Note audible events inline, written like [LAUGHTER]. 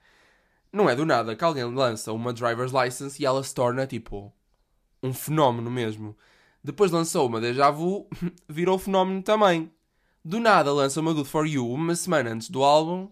Não é do nada que alguém lança uma Driver's License e ela se torna tipo. um fenómeno mesmo. Depois lançou uma Déjà Vu, [LAUGHS] virou fenómeno também. Do nada lança uma Good For You uma semana antes do álbum.